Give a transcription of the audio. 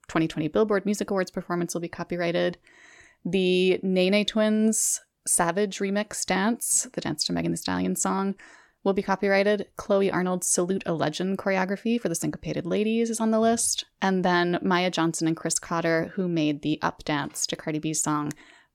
Billboard Music Awards performance will be copyrighted. The Nene Nay Nay Twins' Savage Remix dance, the dance to Megan the Stallion song, will be copyrighted. Chloe Arnold's Salute a Legend choreography for the Syncopated Ladies is on the list, and then Maya Johnson and Chris Cotter, who made the Up dance to Cardi B's song,